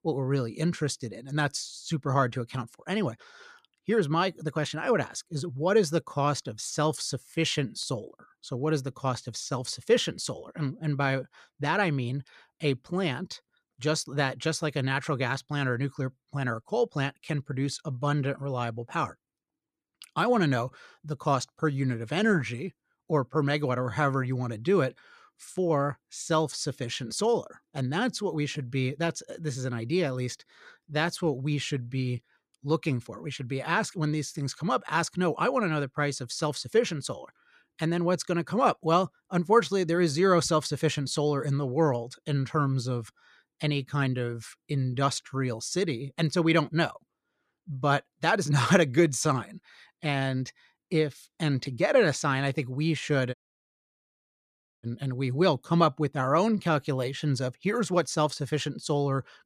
what we're really interested in and that's super hard to account for anyway here's my the question i would ask is what is the cost of self-sufficient solar so what is the cost of self-sufficient solar and, and by that i mean a plant just that, just like a natural gas plant or a nuclear plant or a coal plant can produce abundant, reliable power. i want to know the cost per unit of energy, or per megawatt, or however you want to do it, for self-sufficient solar. and that's what we should be, that's, this is an idea at least, that's what we should be looking for. we should be asked when these things come up, ask no, i want to know the price of self-sufficient solar. and then what's going to come up? well, unfortunately, there is zero self-sufficient solar in the world in terms of any kind of industrial city and so we don't know but that is not a good sign and if and to get it a sign i think we should and and we will come up with our own calculations of here's what self sufficient solar